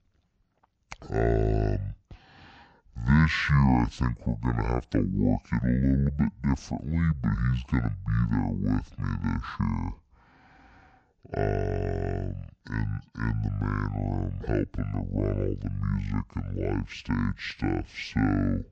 Um, this year, I think we're going to have to work it a little bit differently, but he's going to be there with me this year um, in in the main room, helping to run all the music and live stage stuff. So